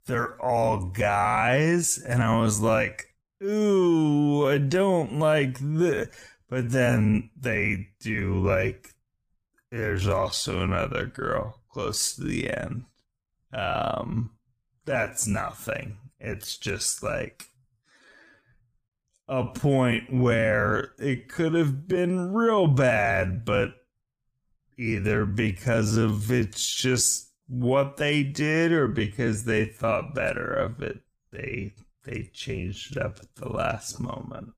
they're all guys and i was like ooh i don't like the but then they do like there's also another girl close to the end um that's nothing it's just like a point where it could have been real bad but Either because of it's just what they did or because they thought better of it. They they changed it up at the last moment.